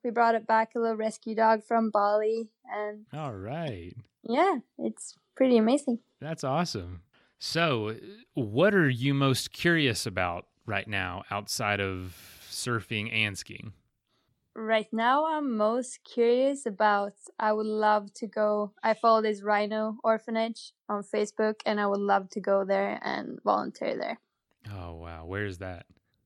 We brought it back a little rescue dog from Bali and All right. Yeah, it's pretty amazing. That's awesome. So, what are you most curious about right now outside of surfing and skiing? Right now I'm most curious about I would love to go I follow this Rhino Orphanage on Facebook and I would love to go there and volunteer there. Oh wow, where is that?